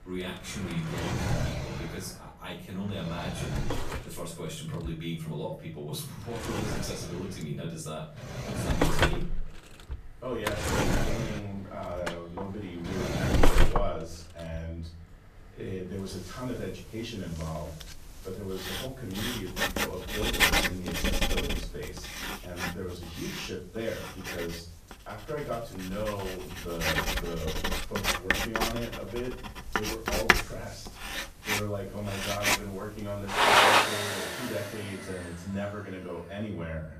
reaction were you getting from people? Because I can only imagine the first question probably being from a lot of people was, what does accessibility mean? How does that, what does that mean to me? Oh, yes. In the beginning, uh, nobody really knew what it was. And it, there was a ton of education involved. But there was a whole community of people, of builders in the accessibility space. And there was a huge shift there because after I got to know the the folks working on it a bit, they were all depressed. They were like, oh my God, I've been working on this for a decade or two decades and it's never going to go anywhere.